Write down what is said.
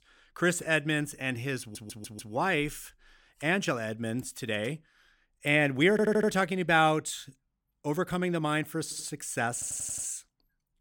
Chris Edmonds and his wife, Angela Edmonds, today. And we are talking about overcoming the mind for success